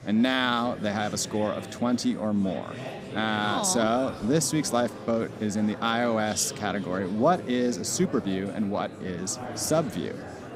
And now they have a score of 20 or more. Uh, so, this week's lifeboat is in the iOS category. What is a super view and what is sub view?